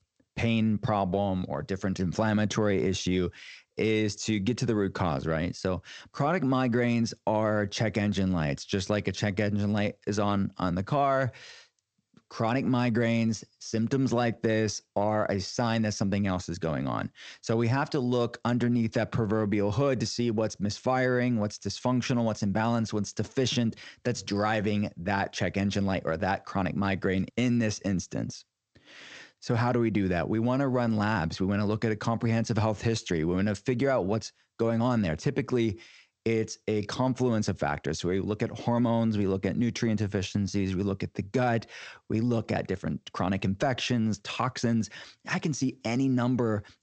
pain problem or different inflammatory issue is to get to the root cause right so chronic migraines are check engine lights just like a check engine light is on on the car chronic migraines symptoms like this are a sign that something else is going on so we have to look underneath that proverbial hood to see what's misfiring what's dysfunctional what's imbalanced what's deficient that's driving that check engine light or that chronic migraine in this instance so how do we do that? We want to run labs. We want to look at a comprehensive health history. We want to figure out what's going on there. Typically, it's a confluence of factors. So We look at hormones, we look at nutrient deficiencies, we look at the gut, we look at different chronic infections, toxins. I can see any number